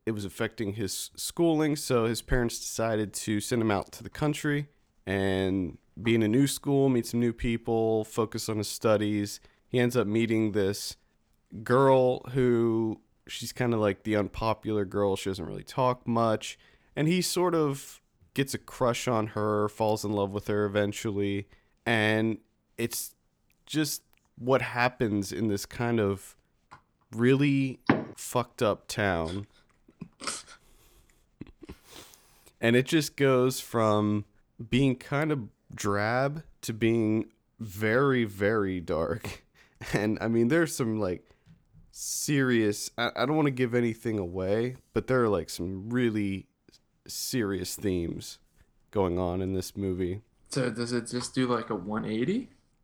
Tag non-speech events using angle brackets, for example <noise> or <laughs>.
it was affecting his schooling. So his parents decided to send him out to the country and be in a new school, meet some new people, focus on his studies. He ends up meeting this girl who she's kind of like the unpopular girl. She doesn't really talk much. And he sort of gets a crush on her, falls in love with her eventually. And it's just what happens in this kind of really. Fucked up town. <laughs> And it just goes from being kind of drab to being very, very dark. And I mean, there's some like serious, I I don't want to give anything away, but there are like some really serious themes going on in this movie. So does it just do like a